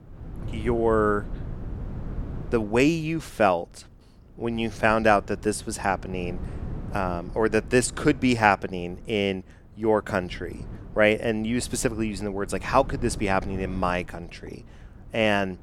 your the way you felt when you found out that this was happening, um, or that this could be happening in your country, right? And you specifically using the words like, "How could this be happening in my country?" And